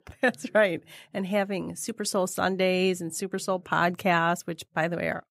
That's right. And having Super Soul Sundays and Super Soul podcasts, which by the way, are